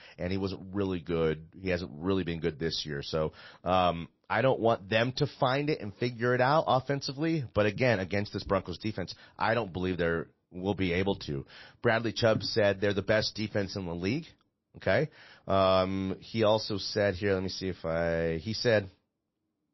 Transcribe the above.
And he wasn't really good. He hasn't really been good this year. So um, I don't want them to find it and figure it out offensively. But again, against this Broncos defense, I don't believe they will be able to. Bradley Chubb said they're the best defense in the league. Okay. Um, he also said here, let me see if I. He said.